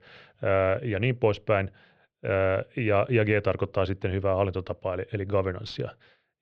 ja niin poispäin. Ja, ja G tarkoittaa sitten hyvää hallintotapaa, eli governancea